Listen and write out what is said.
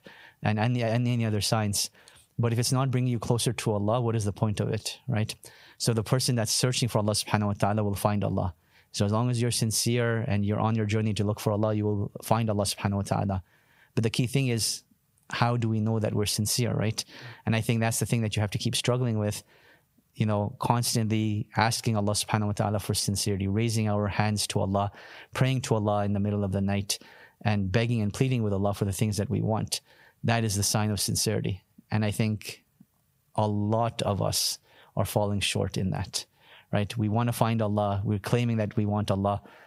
and any any other signs, but if it's not bringing you closer to Allah, what is the point of it, right? So the person that's searching for Allah Subhanahu wa Taala will find Allah. So as long as you're sincere and you're on your journey to look for Allah, you will find Allah Subhanahu wa Taala. But the key thing is, how do we know that we're sincere, right? And I think that's the thing that you have to keep struggling with, you know, constantly asking Allah Subhanahu wa Taala for sincerity, raising our hands to Allah, praying to Allah in the middle of the night, and begging and pleading with Allah for the things that we want that is the sign of sincerity and i think a lot of us are falling short in that right we want to find allah we're claiming that we want allah